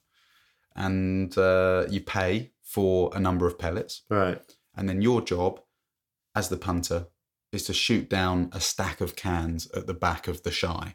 and uh, you pay for a number of pellets right and then your job as the punter is to shoot down a stack of cans at the back of the shy.